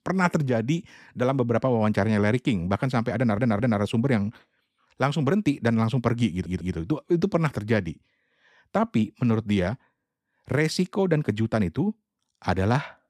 pernah terjadi dalam beberapa wawancaranya Larry King, bahkan sampai ada narasumber yang langsung berhenti dan langsung pergi gitu. Itu itu pernah terjadi. Tapi menurut dia, resiko dan kejutan itu adalah